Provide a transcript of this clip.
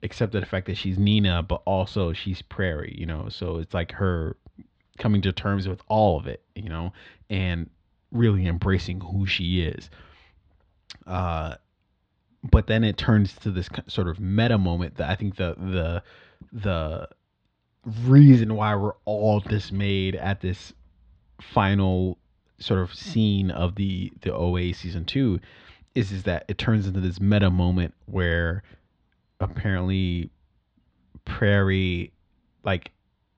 accepted the fact that she's Nina, but also she's Prairie, you know? So it's like her coming to terms with all of it, you know, and really embracing who she is. Uh, but then it turns to this sort of meta moment that I think the, the, the, Reason why we're all dismayed at this final sort of scene of the, the O.A. season two is is that it turns into this meta moment where apparently Prairie like